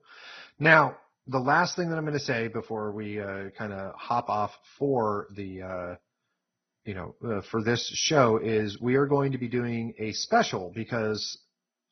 now the last thing that i'm going to say before we uh kind of hop off for the uh you know uh, for this show is we are going to be doing a special because